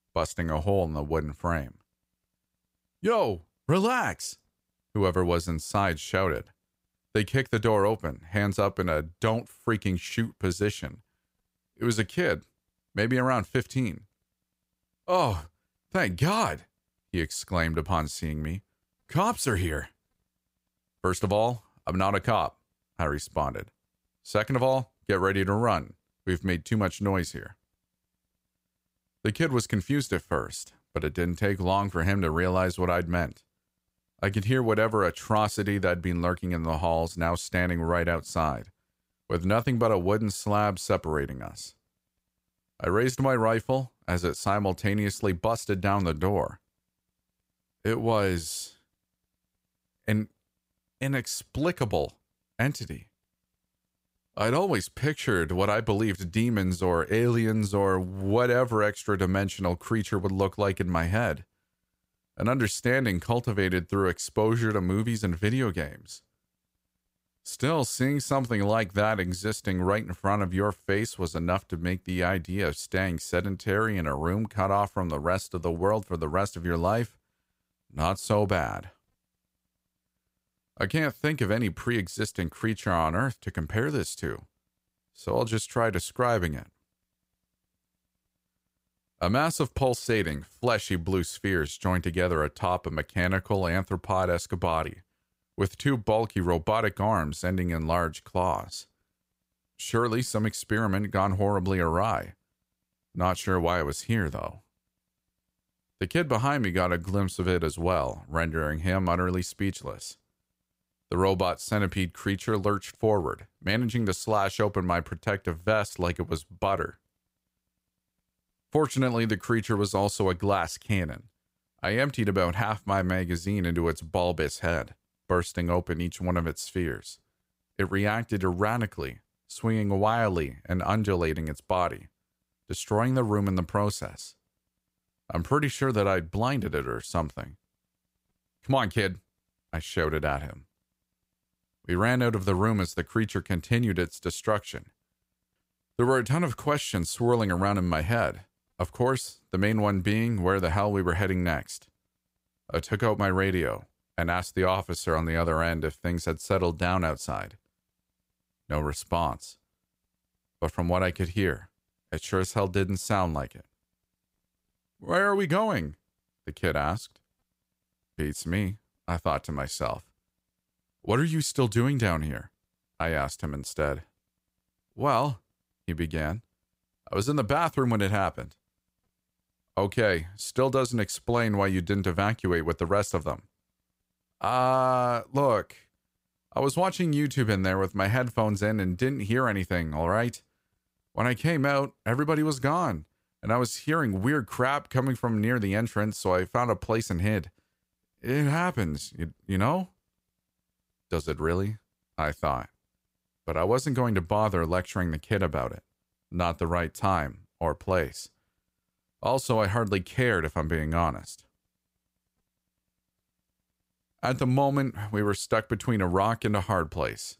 busting a hole in the wooden frame. Yo, relax! Whoever was inside shouted. They kicked the door open, hands up in a don't freaking shoot position. It was a kid, maybe around 15. Oh, thank God! He exclaimed upon seeing me. Cops are here. First of all, I'm not a cop, I responded. Second of all, get ready to run. We've made too much noise here. The kid was confused at first. But it didn't take long for him to realize what I'd meant. I could hear whatever atrocity that had been lurking in the halls now standing right outside, with nothing but a wooden slab separating us. I raised my rifle as it simultaneously busted down the door. It was an inexplicable entity. I'd always pictured what I believed demons or aliens or whatever extra dimensional creature would look like in my head, an understanding cultivated through exposure to movies and video games. Still, seeing something like that existing right in front of your face was enough to make the idea of staying sedentary in a room cut off from the rest of the world for the rest of your life not so bad. I can't think of any pre existing creature on Earth to compare this to, so I'll just try describing it. A mass of pulsating, fleshy blue spheres joined together atop a mechanical, anthropod esque body, with two bulky robotic arms ending in large claws. Surely some experiment gone horribly awry. Not sure why I was here, though. The kid behind me got a glimpse of it as well, rendering him utterly speechless. The robot centipede creature lurched forward, managing to slash open my protective vest like it was butter. Fortunately, the creature was also a glass cannon. I emptied about half my magazine into its bulbous head, bursting open each one of its spheres. It reacted erratically, swinging wildly and undulating its body, destroying the room in the process. I'm pretty sure that I'd blinded it or something. Come on, kid, I shouted at him. We ran out of the room as the creature continued its destruction. There were a ton of questions swirling around in my head, of course, the main one being where the hell we were heading next. I took out my radio and asked the officer on the other end if things had settled down outside. No response. But from what I could hear, it sure as hell didn't sound like it. Where are we going? the kid asked. Beats me, I thought to myself. What are you still doing down here? I asked him instead. Well, he began. I was in the bathroom when it happened. Okay, still doesn't explain why you didn't evacuate with the rest of them. Uh, look. I was watching YouTube in there with my headphones in and didn't hear anything, alright? When I came out, everybody was gone, and I was hearing weird crap coming from near the entrance, so I found a place and hid. It happens, you, you know? Does it really? I thought. But I wasn't going to bother lecturing the kid about it. Not the right time or place. Also, I hardly cared if I'm being honest. At the moment, we were stuck between a rock and a hard place.